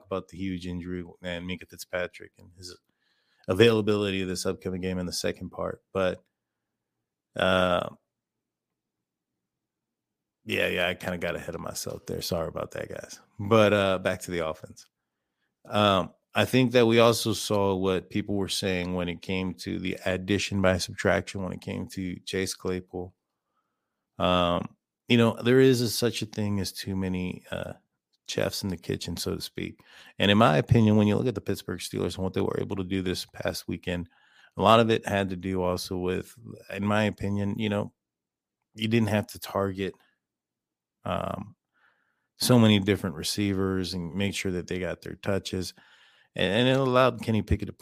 about the huge injury and Mika Fitzpatrick and his availability of this upcoming game in the second part. But, uh, yeah, yeah, I kind of got ahead of myself there. Sorry about that, guys. But, uh, back to the offense. Um, I think that we also saw what people were saying when it came to the addition by subtraction, when it came to Chase Claypool. Um, you know, there is a, such a thing as too many uh, chefs in the kitchen, so to speak. And in my opinion, when you look at the Pittsburgh Steelers and what they were able to do this past weekend, a lot of it had to do also with, in my opinion, you know, you didn't have to target um, so many different receivers and make sure that they got their touches. And, and it allowed Kenny Pickett to